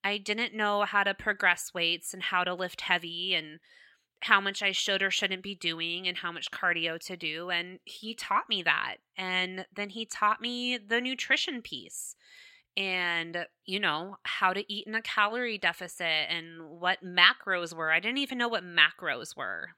I didn't know how to progress weights and how to lift heavy and how much I should or shouldn't be doing and how much cardio to do. And he taught me that. And then he taught me the nutrition piece. And, you know, how to eat in a calorie deficit and what macros were. I didn't even know what macros were.